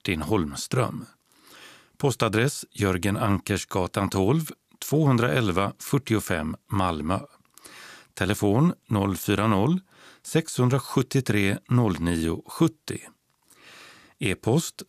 Holmström. Postadress Jörgen Ankersgatan 12, 211 45 Malmö. Telefon 040 673 0970. E-post